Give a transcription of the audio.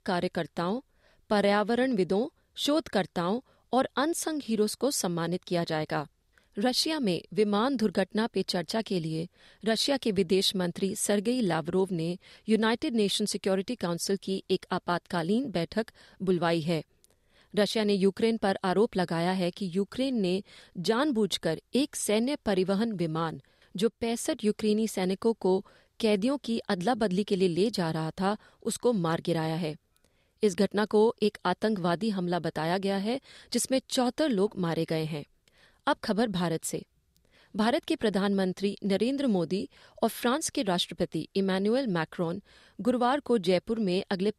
कार्यकर्ताओं पर्यावरणविदों शोधकर्ताओं और अनसंग हीरोज को सम्मानित किया जाएगा रशिया में विमान दुर्घटना पे चर्चा के लिए रशिया के विदेश मंत्री सरगई लावरोव ने यूनाइटेड नेशन सिक्योरिटी काउंसिल की एक आपातकालीन बैठक बुलवाई है रशिया ने यूक्रेन पर आरोप लगाया है कि यूक्रेन ने जानबूझकर एक सैन्य परिवहन विमान जो पैंसठ यूक्रेनी सैनिकों को कैदियों की अदला बदली के लिए ले जा रहा था उसको मार गिराया है इस घटना को एक आतंकवादी हमला बताया गया है जिसमें चौहत्तर लोग मारे गए हैं अब खबर भारत से भारत के प्रधानमंत्री नरेंद्र मोदी और फ्रांस के राष्ट्रपति इमैनुएल मैक्रोन गुरुवार को जयपुर में अगले